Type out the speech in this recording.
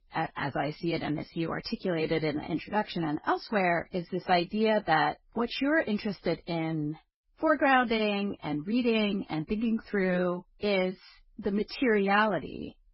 as I see it, and as you articulated in the introduction and elsewhere, is this idea that what you're interested in foregrounding and reading and thinking through is the materiality